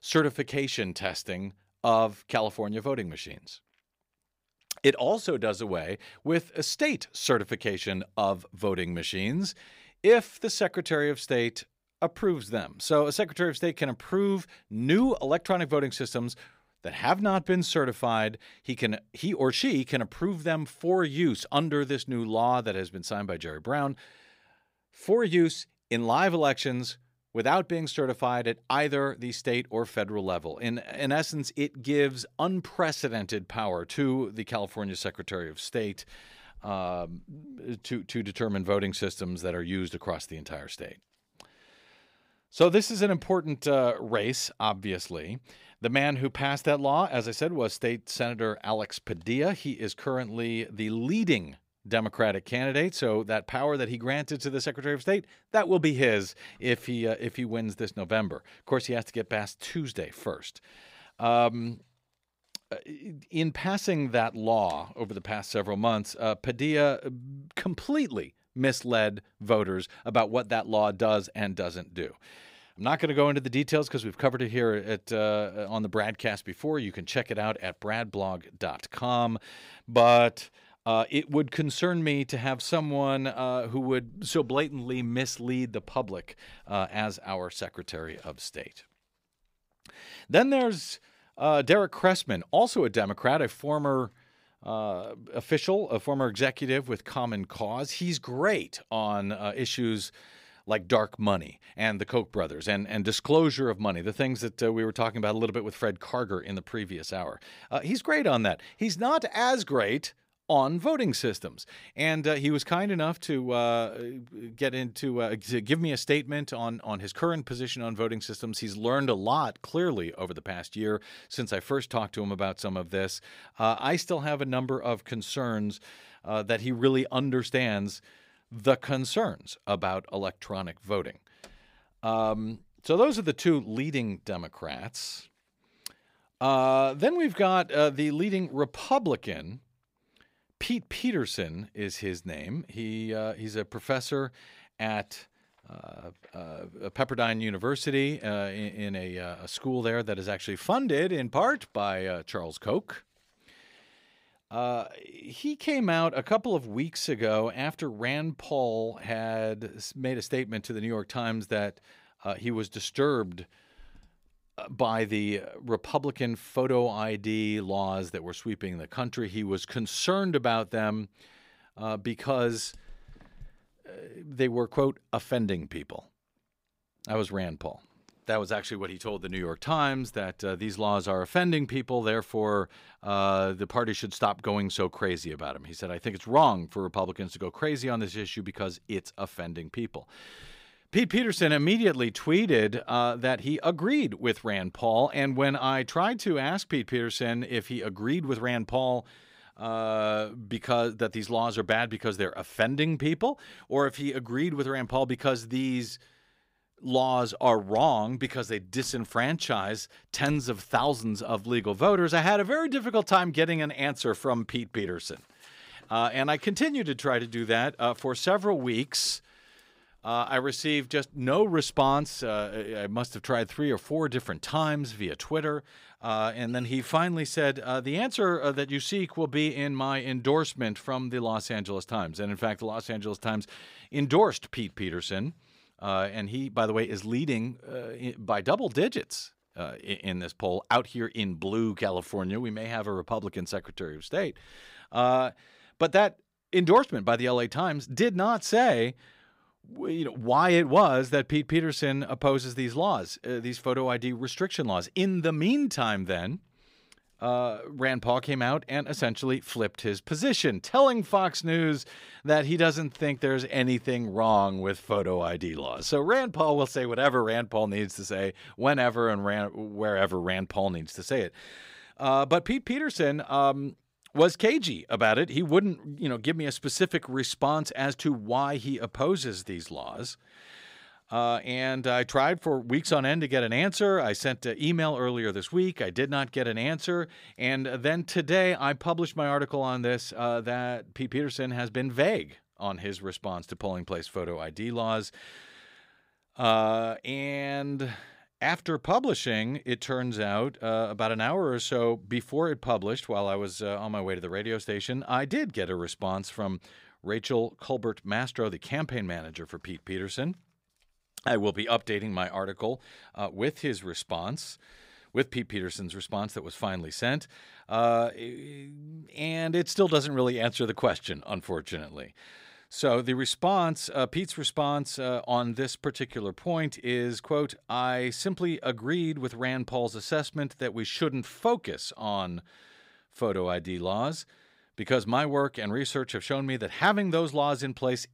certification testing of California voting machines. It also does away with a state certification of voting machines if the Secretary of State approves them. So a Secretary of State can approve new electronic voting systems that have not been certified. He can he or she can approve them for use under this new law that has been signed by Jerry Brown for use in live elections without being certified at either the state or federal level. in In essence, it gives unprecedented power to the California Secretary of State uh, to to determine voting systems that are used across the entire state so this is an important uh, race obviously the man who passed that law as i said was state senator alex padilla he is currently the leading democratic candidate so that power that he granted to the secretary of state that will be his if he, uh, if he wins this november of course he has to get past tuesday first um, in passing that law over the past several months uh, padilla completely misled voters about what that law does and doesn't do i'm not going to go into the details because we've covered it here at, uh, on the broadcast before you can check it out at bradblog.com but uh, it would concern me to have someone uh, who would so blatantly mislead the public uh, as our secretary of state then there's uh, derek cressman also a democrat a former uh, official, a former executive with Common Cause. He's great on uh, issues like dark money and the Koch brothers and, and disclosure of money, the things that uh, we were talking about a little bit with Fred Karger in the previous hour. Uh, he's great on that. He's not as great. On voting systems. And uh, he was kind enough to uh, get into, uh, to give me a statement on on his current position on voting systems. He's learned a lot clearly over the past year since I first talked to him about some of this. Uh, I still have a number of concerns uh, that he really understands the concerns about electronic voting. Um, So those are the two leading Democrats. Uh, Then we've got uh, the leading Republican. Pete Peterson is his name. He, uh, he's a professor at uh, uh, Pepperdine University uh, in, in a, uh, a school there that is actually funded in part by uh, Charles Koch. Uh, he came out a couple of weeks ago after Rand Paul had made a statement to the New York Times that uh, he was disturbed. By the Republican photo ID laws that were sweeping the country. He was concerned about them uh, because they were, quote, offending people. That was Rand Paul. That was actually what he told the New York Times that uh, these laws are offending people, therefore, uh, the party should stop going so crazy about them. He said, I think it's wrong for Republicans to go crazy on this issue because it's offending people. Pete Peterson immediately tweeted uh, that he agreed with Rand Paul. And when I tried to ask Pete Peterson if he agreed with Rand Paul uh, because that these laws are bad because they're offending people, or if he agreed with Rand Paul because these laws are wrong because they disenfranchise tens of thousands of legal voters, I had a very difficult time getting an answer from Pete Peterson. Uh, and I continued to try to do that uh, for several weeks. Uh, I received just no response. Uh, I must have tried three or four different times via Twitter. Uh, and then he finally said, uh, The answer that you seek will be in my endorsement from the Los Angeles Times. And in fact, the Los Angeles Times endorsed Pete Peterson. Uh, and he, by the way, is leading uh, by double digits uh, in this poll out here in blue, California. We may have a Republican Secretary of State. Uh, but that endorsement by the LA Times did not say. You know why it was that Pete Peterson opposes these laws, uh, these photo ID restriction laws. In the meantime, then uh, Rand Paul came out and essentially flipped his position, telling Fox News that he doesn't think there's anything wrong with photo ID laws. So Rand Paul will say whatever Rand Paul needs to say, whenever and ran, wherever Rand Paul needs to say it. Uh, but Pete Peterson. Um, was cagey about it. He wouldn't, you know, give me a specific response as to why he opposes these laws. Uh, and I tried for weeks on end to get an answer. I sent an email earlier this week. I did not get an answer. And then today, I published my article on this uh, that Pete Peterson has been vague on his response to polling place photo ID laws. Uh, and. After publishing, it turns out uh, about an hour or so before it published, while I was uh, on my way to the radio station, I did get a response from Rachel Culbert Mastro, the campaign manager for Pete Peterson. I will be updating my article uh, with his response, with Pete Peterson's response that was finally sent. Uh, and it still doesn't really answer the question, unfortunately. So the response uh, Pete's response uh, on this particular point is quote, "I simply agreed with Rand Paul's assessment that we shouldn't focus on photo ID laws because my work and research have shown me that having those laws in place